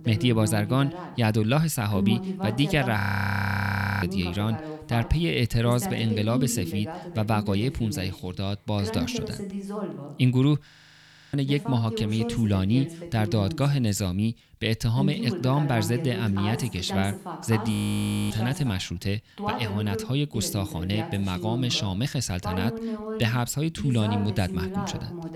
مهدی بازرگان، الله صحابی و دیگر رهبران آزادی ایران در پی اعتراض به انقلاب سفید و وقایع 15 خورداد بازداشت شدند. این گروه جریان یک محاکمه طولانی در دادگاه نظامی به اتهام اقدام بر ضد امنیت کشور، ضدیت سلطنت مشروطه و اهانت‌های گستاخانه به مقام شامخ سلطنت به حبس‌های طولانی مدت محکوم شدند.